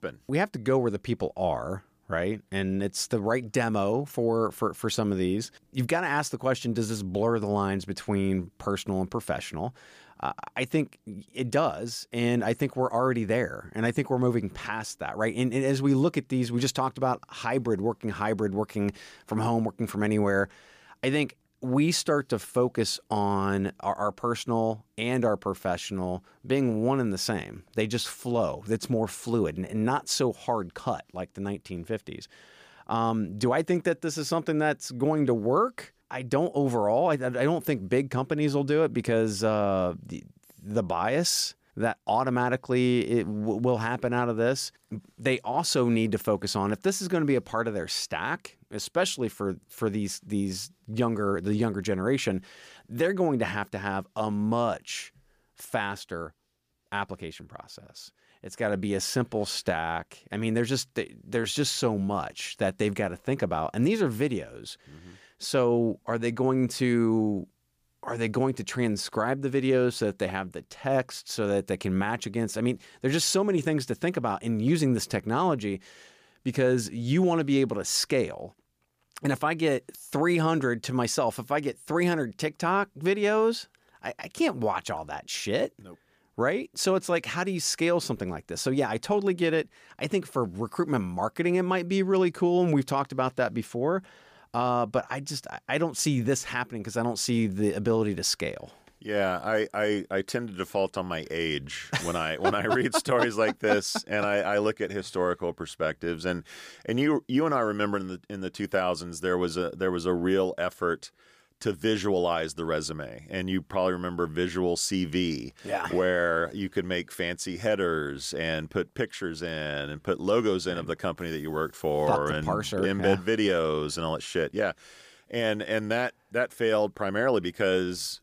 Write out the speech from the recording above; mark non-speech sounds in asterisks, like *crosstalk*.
we have to go where the people are right and it's the right demo for for for some of these you've got to ask the question does this blur the lines between personal and professional uh, i think it does and i think we're already there and i think we're moving past that right and, and as we look at these we just talked about hybrid working hybrid working from home working from anywhere i think we start to focus on our, our personal and our professional being one and the same they just flow that's more fluid and, and not so hard cut like the 1950s um, do i think that this is something that's going to work i don't overall i, I don't think big companies will do it because uh, the, the bias that automatically it w- will happen out of this. They also need to focus on if this is going to be a part of their stack, especially for for these these younger the younger generation. They're going to have to have a much faster application process. It's got to be a simple stack. I mean, there's just there's just so much that they've got to think about. And these are videos, mm-hmm. so are they going to? Are they going to transcribe the videos so that they have the text so that they can match against? I mean, there's just so many things to think about in using this technology because you want to be able to scale. And if I get 300 to myself, if I get 300 TikTok videos, I, I can't watch all that shit. Nope. Right? So it's like, how do you scale something like this? So, yeah, I totally get it. I think for recruitment marketing, it might be really cool. And we've talked about that before. Uh, but I just I don't see this happening because I don't see the ability to scale. Yeah, I, I, I tend to default on my age when I *laughs* when I read stories like this and I, I look at historical perspectives and and you you and I remember in the in the two thousands there was a there was a real effort to visualize the resume and you probably remember visual cv yeah. where you could make fancy headers and put pictures in and put logos in of the company that you worked for and parser, embed yeah. videos and all that shit yeah and and that that failed primarily because